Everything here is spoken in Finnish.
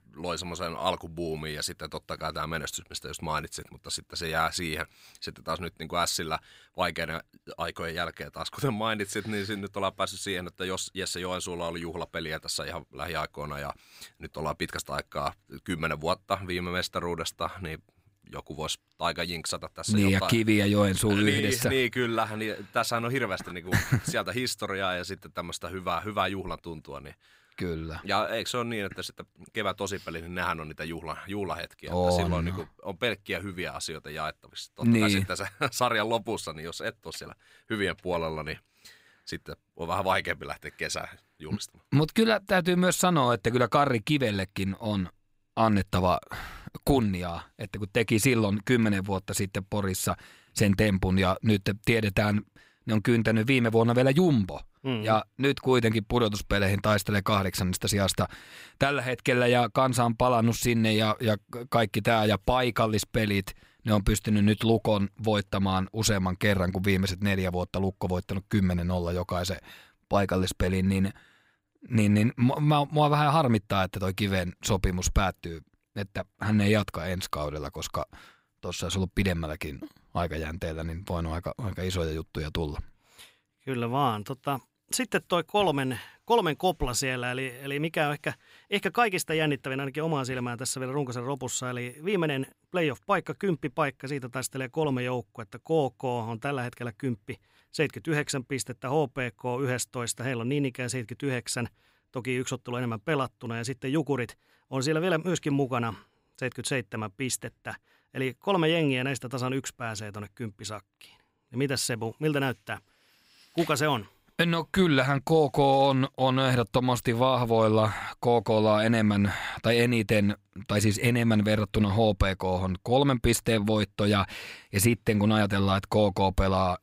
loi semmoisen alkubuumiin ja sitten totta kai tämä menestys, mistä just mainitsit, mutta sitten se jää siihen. Sitten taas nyt niin kuin Sillä vaikeiden aikojen jälkeen taas, kuten mainitsit, niin nyt ollaan päässyt siihen, että jos Jesse Joensuulla oli juhlapeliä tässä ihan lähiaikoina ja nyt ollaan pitkästä aikaa kymmenen vuotta viime mestaruudesta, niin joku voisi taika jinksata tässä. Niin, jotta... ja Kivi ja Joensuun niin, yhdessä. Niin, niin, kyllä. Niin, tässähän on hirveästi niin kun, sieltä historiaa ja sitten tämmöistä hyvää, hyvää juhlan tuntua. Niin... Kyllä. Ja eikö se ole niin, että sitten kevät osipäli, niin nehän on niitä juhla, juhlahetkiä. On. Että silloin niin kun, on pelkkiä hyviä asioita jaettavissa. Totta niin. kai sitten tässä sarjan lopussa, niin jos et ole siellä hyvien puolella, niin sitten on vähän vaikeampi lähteä kesään julistamaan. M- Mutta kyllä täytyy myös sanoa, että kyllä Karri Kivellekin on Annettava kunniaa, että kun teki silloin kymmenen vuotta sitten Porissa sen tempun ja nyt tiedetään, ne on kyntänyt viime vuonna vielä Jumbo. Mm. Ja nyt kuitenkin pudotuspeleihin taistelee kahdeksannesta sijasta tällä hetkellä ja kansa on palannut sinne ja, ja kaikki tämä ja paikallispelit, ne on pystynyt nyt lukon voittamaan useamman kerran kuin viimeiset neljä vuotta lukko, voittanut 10-0 jokaisen paikallispelin. Niin niin, niin, mua vähän harmittaa, että toi kiven sopimus päättyy, että hän ei jatka ensi kaudella, koska tuossa olisi ollut pidemmälläkin aikajänteellä, niin voinut aika, aika isoja juttuja tulla. Kyllä vaan. Tota, sitten toi kolmen, kolmen, kopla siellä, eli, eli mikä on ehkä, ehkä, kaikista jännittävin ainakin omaan silmään tässä vielä runkosen ropussa, eli viimeinen playoff-paikka, kymppi paikka, siitä taistelee kolme joukkoa, että KK on tällä hetkellä kymppi, 79 pistettä, HPK 11, heillä on niin ikään 79, toki yksi on tullut enemmän pelattuna, ja sitten Jukurit on siellä vielä myöskin mukana, 77 pistettä, eli kolme jengiä näistä tasan yksi pääsee tuonne kymppisakkiin. Ja Sebu, miltä näyttää? Kuka se on? No kyllähän KK on, on ehdottomasti vahvoilla. KK on enemmän tai eniten, tai siis enemmän verrattuna HPK on kolmen pisteen voittoja. Ja sitten kun ajatellaan, että KK pelaa